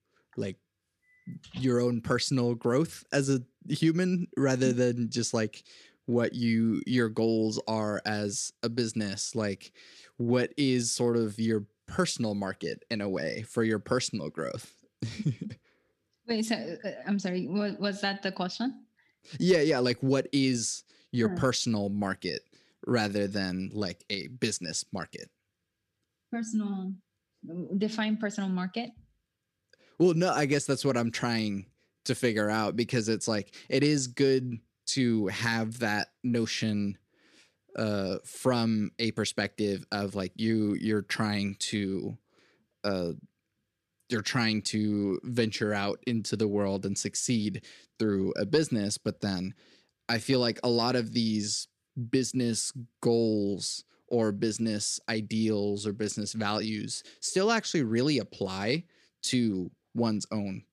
like your own personal growth as a human rather than just like what you your goals are as a business like what is sort of your personal market in a way for your personal growth Wait, so, uh, i'm sorry what, was that the question yeah yeah like what is your huh. personal market rather than like a business market personal define personal market well, no, I guess that's what I'm trying to figure out because it's like it is good to have that notion uh, from a perspective of like you you're trying to uh, you're trying to venture out into the world and succeed through a business, but then I feel like a lot of these business goals or business ideals or business values still actually really apply to. One's own